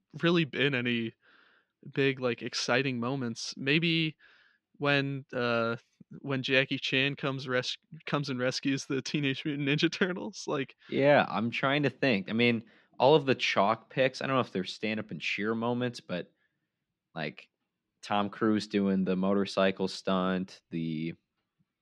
really been any big like exciting moments maybe when uh when Jackie Chan comes res- comes and rescues the Teenage Mutant Ninja Turtles, like yeah, I'm trying to think. I mean, all of the chalk picks. I don't know if they're stand up and cheer moments, but like Tom Cruise doing the motorcycle stunt, the